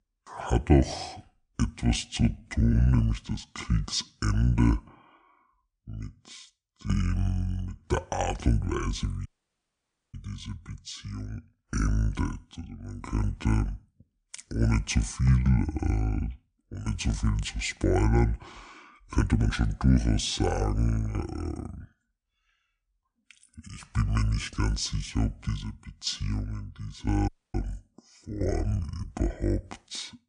hat auch etwas zu tun nämlich das Kriegsende mit dem mit der Art und Weise wie diese Beziehung endet also man könnte ohne zu viel äh, ohne zu so viel zu spoilern, könnte man schon durchaus sagen, äh, ich bin mir nicht ganz sicher, ob diese Beziehung in dieser Form überhaupt